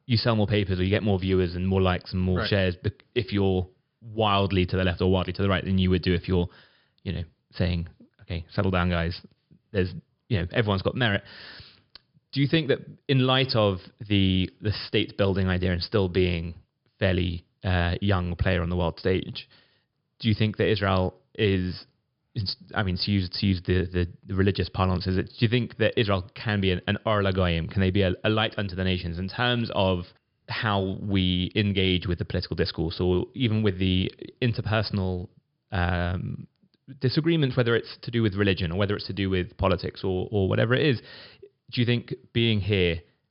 You sell more papers, or you get more viewers and more likes and more right. shares. But if you're wildly to the left or wildly to the right, than you would do if you're, you know, saying, "Okay, settle down, guys. There's, you know, everyone's got merit." Do you think that, in light of the the state-building idea and still being fairly uh, young player on the world stage, do you think that Israel is? I mean to use to use the the religious parlance, is it? do you think that Israel can be an oragoim can they be a, a light unto the nations in terms of how we engage with the political discourse or even with the interpersonal um disagreements whether it's to do with religion or whether it's to do with politics or, or whatever it is do you think being here